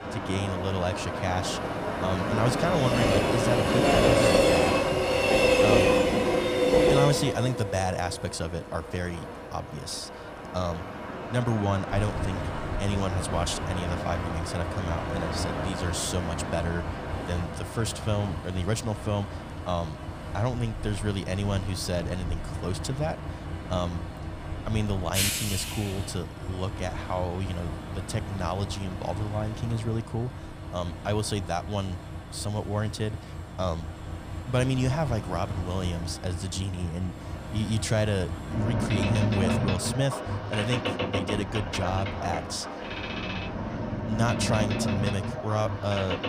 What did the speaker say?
to gain a little extra cash um and i was kind of wondering like is that a good thing or is that a bad thing um and honestly i think the bad aspects of it are very obvious um number 1 i don't think anyone has watched any of the 5 remakes that have come out and i've said these are so much better than the first film or the original film um I don't think there's really anyone who said anything close to that. Um, I mean, The Lion King is cool to look at how, you know, the technology involved with The Lion King is really cool. Um, I will say that one somewhat warranted. Um, but I mean, you have like Robin Williams as the genie and you, you try to recreate him with Will Smith. And I think they did a good job at not trying to mimic Rob,